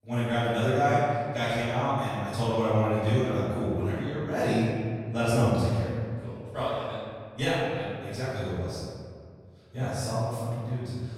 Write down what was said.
Went and grabbed another guy. Guy came out and I told him what I wanted to do. And they're like, cool. Whenever you're ready, let us know and we'll take care of you. Cool. It's probably Evan. Yeah. Yeah. Exactly who it was. Yeah, solid fucking dudes.